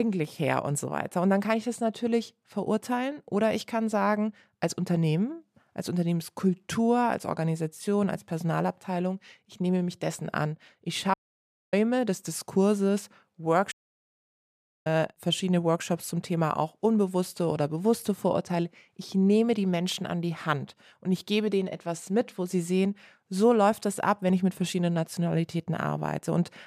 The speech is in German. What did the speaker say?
her und so weiter und dann kann ich das natürlich verurteilen oder ich kann sagen, als Unternehmen, als Unternehmenskultur, als Organisation, als Personalabteilung, ich nehme mich dessen an. Ich schaffe Räume des Diskurses Workshops, verschiedene Workshops zum Thema auch unbewusste oder bewusste Vorurteile. Ich nehme die Menschen an die Hand und ich gebe denen etwas mit, wo sie sehen, so läuft das ab, wenn ich mit verschiedenen Nationalitäten arbeite. Und